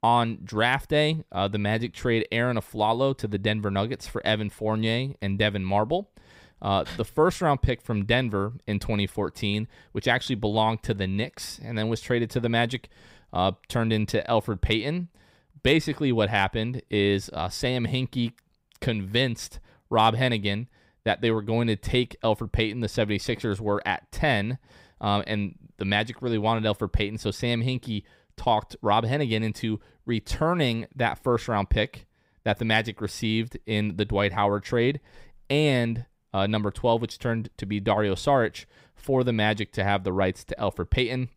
on draft day, uh, the Magic trade Aaron Aflalo to the Denver Nuggets for Evan Fournier and Devin Marble. Uh, the first round pick from Denver in 2014, which actually belonged to the Knicks and then was traded to the Magic, uh, turned into Alfred Payton. Basically, what happened is uh, Sam Hinkie convinced Rob Hennigan that they were going to take Alfred Payton. The 76ers were at 10, uh, and the Magic really wanted Alfred Payton. So Sam Hinkie talked Rob Hennigan into returning that first round pick that the Magic received in the Dwight Howard trade and. Uh, number 12, which turned to be Dario Saric, for the Magic to have the rights to Alfred Payton.